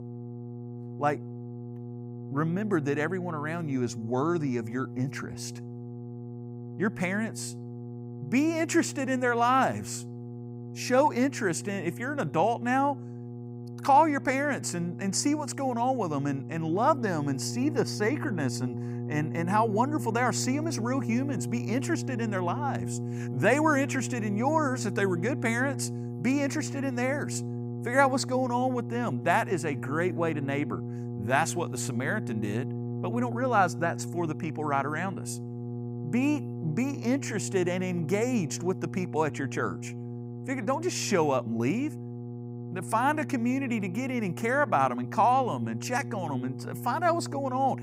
Like remember that everyone around you is worthy of your interest. Your parents, be interested in their lives. Show interest in if you're an adult now, Call your parents and, and see what's going on with them and, and love them and see the sacredness and, and, and how wonderful they are. See them as real humans. Be interested in their lives. They were interested in yours. If they were good parents, be interested in theirs. Figure out what's going on with them. That is a great way to neighbor. That's what the Samaritan did, but we don't realize that's for the people right around us. Be, be interested and engaged with the people at your church. Figure, don't just show up and leave. To find a community to get in and care about them and call them and check on them and find out what's going on.